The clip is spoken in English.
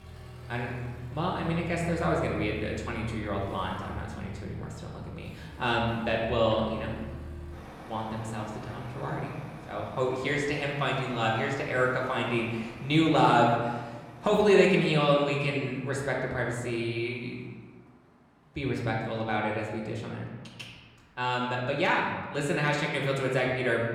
I don't, well, I mean, I guess there's always going to be a 22 year old blonde. I'm not 22 anymore, so don't look at me. Um, that will, you know, want themselves to the Tom Girardi. So ho- here's to him finding love. Here's to Erica finding new love. Hopefully they can heal and we can respect their privacy, be respectful about it as we dish on it. Um, but yeah, listen to hashtag new filter with Zach Peter.